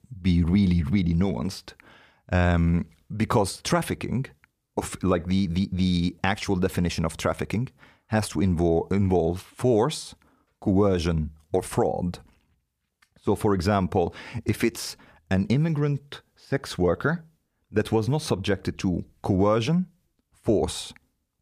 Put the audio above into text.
be really, really nuanced. Um, because trafficking like the, the the actual definition of trafficking has to involve involve force, coercion or fraud. So for example, if it's an immigrant sex worker that was not subjected to coercion, force